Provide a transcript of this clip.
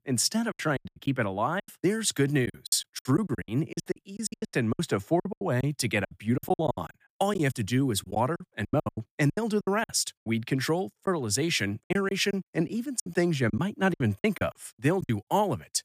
instead of trying to keep it alive, there's good news. True Green is the easiest and most affordable way to get a beautiful lawn all you have to do is water and mow and they'll do the rest weed control fertilization aeration and even some things you might not even think of they'll do all of it